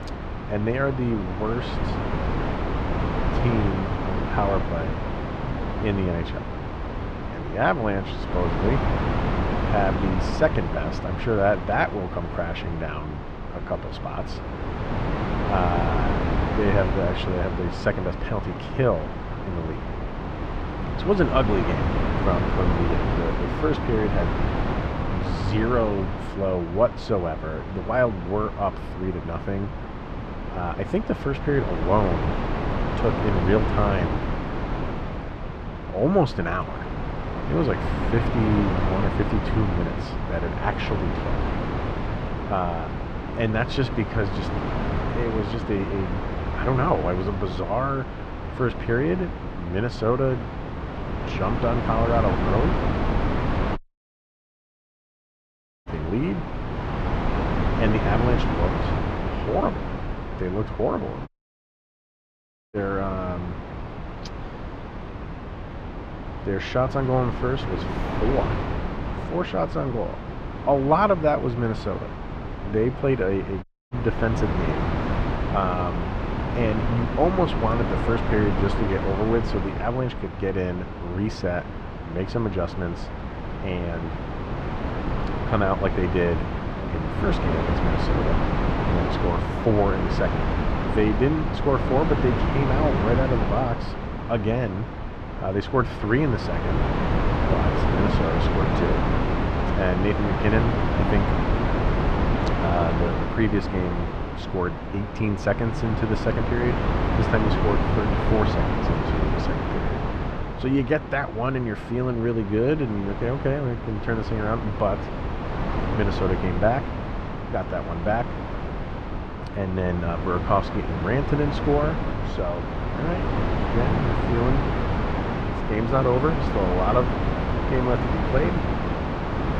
and they are the worst team on the power play in the NHL. And the Avalanche, supposedly, have the second best, I'm sure that that will come crashing down a couple spots. Uh, they have the, actually they have the second best penalty kill in the league. So it was an ugly game from from the beginning. The, the first period had zero flow whatsoever. The wild were up three to nothing. Uh, I think the first period alone took in real time almost an hour. I think it was like 51 or 52 minutes that it actually took. Uh, and that's just because just uh, it was just a, a, I don't know, it was a bizarre first period. Minnesota jumped on Colorado early nothing lead. And the avalanche looked horrible they looked horrible in the their um, their shots on goal in the first was four four shots on goal a lot of that was minnesota they played a, a good defensive game um, and you almost wanted the first period just to get over with so the avalanche could get in reset make some adjustments and come out like they did in the first game against minnesota and score four in the second. They didn't score four, but they came out right out of the box again. Uh, they scored three in the second, but Minnesota scored two. And Nathan McKinnon, I think uh, the the previous game scored eighteen seconds into the second period. This time he scored thirty four seconds into the second period. So you get that one, and you are feeling really good, and okay, okay, I can turn this thing around. But Minnesota came back, got that one back and then uh, burakovsky and rantanen score so all right again you're feeling this game's not over still a lot of game left to be played